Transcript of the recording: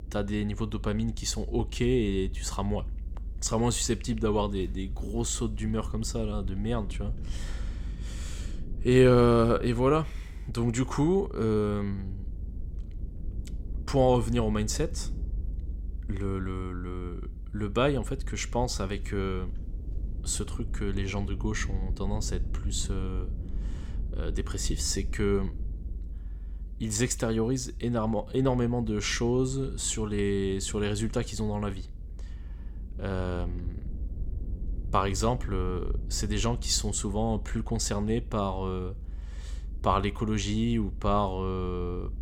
tu as des niveaux de dopamine qui sont ok, et tu seras moins, tu seras moins susceptible d'avoir des, des gros sautes d'humeur comme ça, là, de merde, tu vois. Et, euh, et voilà. Donc, du coup, euh, pour en revenir au mindset, le, le, le, le bail, en fait, que je pense avec. Euh, ce truc que les gens de gauche ont tendance à être plus euh, dépressifs, c'est que. Ils extériorisent énormément, énormément de choses sur les, sur les résultats qu'ils ont dans la vie. Euh, par exemple, c'est des gens qui sont souvent plus concernés par, euh, par l'écologie ou par,